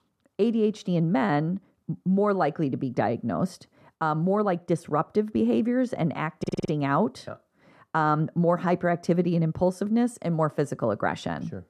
ADHD in men, more likely to be diagnosed, um, more like disruptive behaviors and acting out. Yeah. Um, more hyperactivity and impulsiveness, and more physical aggression.